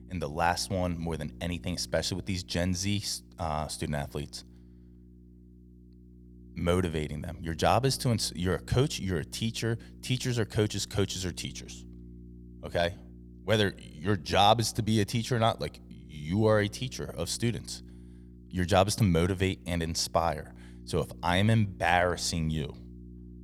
And the last one, more than anything, especially with these Gen Z uh, student athletes motivating them. Your job is to ins- you're a coach, you're a teacher. Teachers are coaches, coaches are teachers. Okay? Whether your job is to be a teacher or not, like you are a teacher of students. Your job is to motivate and inspire. So if I am embarrassing you,